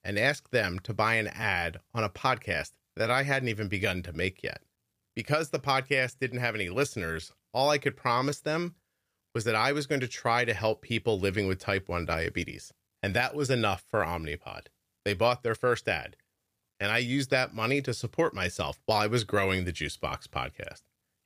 and asked them to buy an ad on a podcast that I hadn't even begun to make yet. Because the podcast didn't have any listeners, all I could promise them was that I was going to try to help people living with type 1 diabetes. And that was enough for Omnipod. They bought their first ad, and I used that money to support myself while I was growing the Juicebox podcast.